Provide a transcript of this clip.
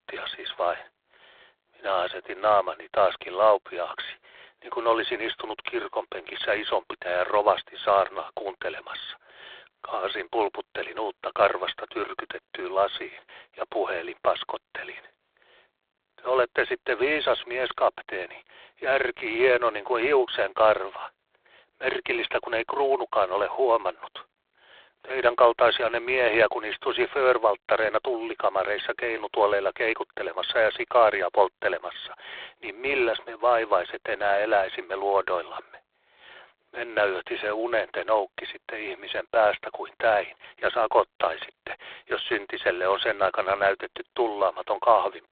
siis vain. Minä asetin naamani taaskin laupiaksi, niin kuin olisin istunut kirkonpenkissä ison pitäjän rovastin saarnaa kuuntelemassa. Kaasin pulputtelin uutta karvasta tyrkytettyyn lasiin ja puhelin paskottelin. Te olette sitten viisas mies, kapteeni. Järki hieno niin kuin hiuksen karva. Merkillistä, kun ei kruunukaan ole huomannut, Teidän kaltaisia ne miehiä, kun istuisi förvalttareina tullikamareissa keinutuoleilla keikuttelemassa ja sikaaria polttelemassa, niin milläs me vaivaiset enää eläisimme luodoillamme? Mennä yhti se unen, te sitten ihmisen päästä kuin täin ja sakottaisitte, jos syntiselle on sen aikana näytetty tullaamaton kahvin